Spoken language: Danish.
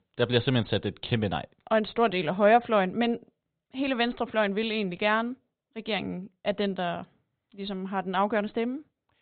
Der bliver simpelthen sat et kæmpe nej. Og en stor del af højrefløjen. Men hele venstrefløjen vil egentlig gerne. Regeringen er den, der ligesom, har den afgørende stemme.